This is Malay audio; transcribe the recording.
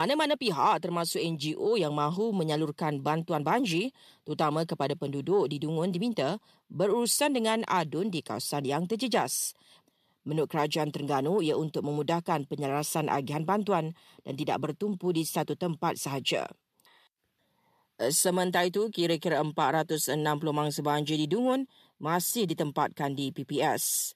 pihak termasuk NGO yang mahu menyalurkan bantuan banjir, terutama kepada penduduk di Dungun diminta, berurusan dengan adun di kawasan yang terjejas. Menurut Kerajaan Terengganu ia untuk memudahkan penyelarasan agihan bantuan dan tidak bertumpu di satu tempat sahaja. Sementara itu, kira-kira 460 mangsa banjir di Dungun masih ditempatkan di PPS.